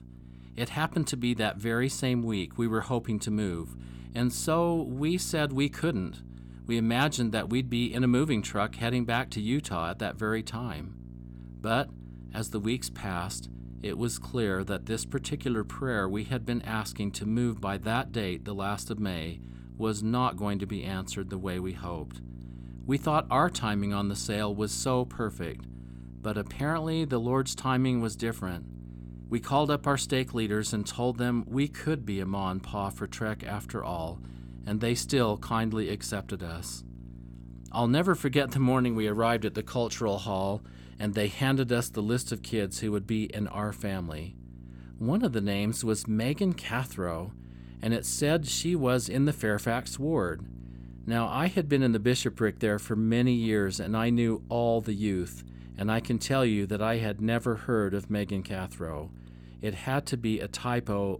It happened to be that very same week we were hoping to move, and so we said we couldn't. We imagined that we'd be in a moving truck heading back to Utah at that very time. But as the weeks passed, it was clear that this particular prayer we had been asking to move by that date, the last of May, was not going to be answered the way we hoped. We thought our timing on the sale was so perfect, but apparently the Lord's timing was different. We called up our stake leaders and told them we could be a ma and pa for Trek after all, and they still kindly accepted us. I'll never forget the morning we arrived at the Cultural Hall and they handed us the list of kids who would be in our family. One of the names was Megan Cathro, and it said she was in the Fairfax ward. Now, I had been in the bishopric there for many years, and I knew all the youth, and I can tell you that I had never heard of Megan Cathro. It had to be a typo